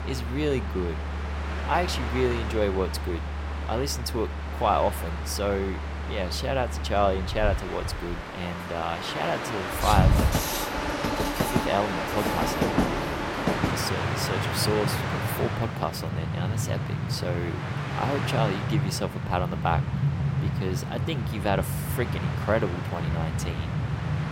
is really good. I actually really enjoy what's good. I listen to it quite often so yeah shout out to Charlie and shout out to what's good and uh, shout out to the five. Fifth Element Podcast Network, man. You know, search of Source. You've got four podcasts on there now. That's epic. So I hope, Charlie, you give yourself a pat on the back because I think you've had a freaking incredible 2019.